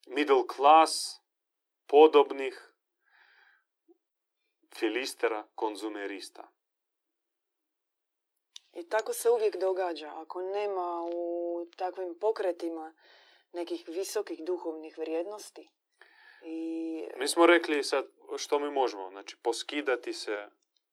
middle class podobnih filistera konzumerista. I tako se uvijek događa ako nema u takvim pokretima nekih visokih duhovnih vrijednosti i mi smo rekli sad što mi možemo znači poskidati se